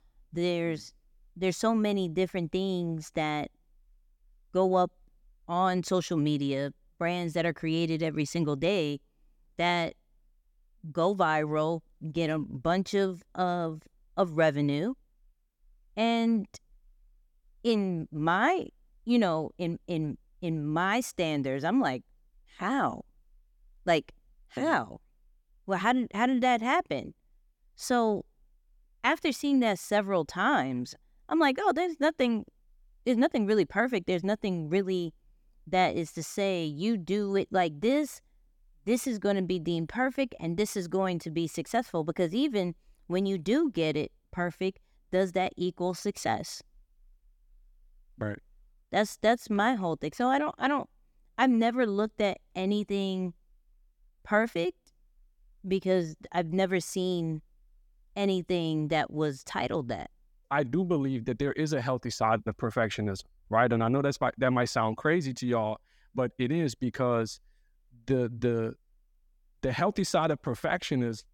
there's there's so many different things that go up on social media brands that are created every single day that go viral get a bunch of of, of revenue and in my, you know, in in in my standards, I'm like, how? Like, how? Well, how did, how did that happen? So after seeing that several times, I'm like, oh, there's nothing there's nothing really perfect. There's nothing really that is to say you do it like this, this is gonna be deemed perfect and this is going to be successful because even when you do get it perfect, does that equal success? right that's that's my whole thing so I don't I don't I've never looked at anything perfect because I've never seen anything that was titled that. I do believe that there is a healthy side of perfectionism right and I know that's why, that might sound crazy to y'all, but it is because the the the healthy side of